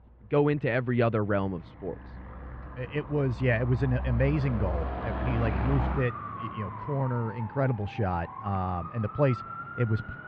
go into every other realm of sports. It was. Yeah, it was an amazing goal. He like roofed it, you know, corner, incredible shot um, and the place it was